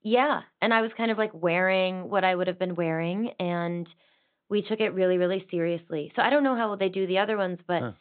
yeah and i was kind of like wearing what i would have been wearing and we took it really really seriously so i don't know how well they do the other ones but huh.